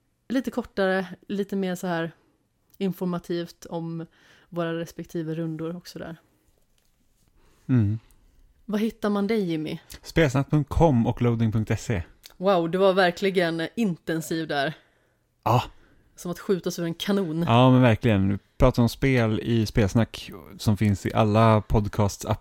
Lite kortare, lite mer så här informativt om våra respektive rundor också där. Mm. Vad hittar man dig Jimmy? Spelsnack.com och loading.se. Wow, du var verkligen intensiv där. Ja. Som att skjutas ur en kanon. Ja, men verkligen. Pratar om spel i Spelsnack som finns i alla